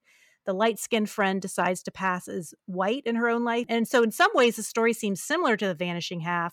The light skinned friend decides to pass as white in her own life. And so, in some ways, the story seems similar to The Vanishing Half.